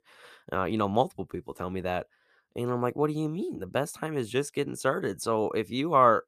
Uh, you know, multiple people tell me that. And I'm like, what do you mean? The best time is just getting started. So if you are,